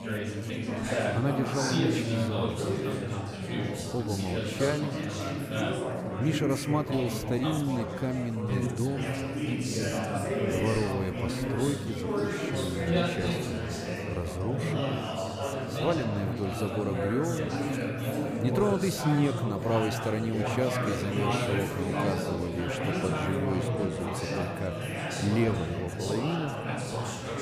Она держала Мишу за руку. Оба молчали. Миша рассматривал старинный каменный дом, дворовые постройки, запущенные частью разрушенные, сваленные вдоль забора бревна, Нетронутый снег на правой стороне участка и замерзшие окна указывали, что под жилье используется только левая его половина.